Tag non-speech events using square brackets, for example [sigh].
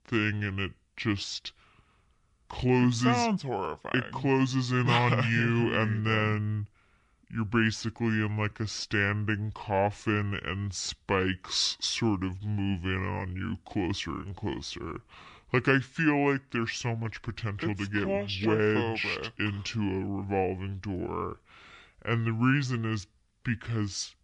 thing and it just closes. It sounds horrifying. It closes in on you [laughs] and [laughs] yeah. then. You're basically in like a standing coffin and spikes sort of move in on you closer and closer. Like, I feel like there's so much potential it's to get wedged into a revolving door. And the reason is because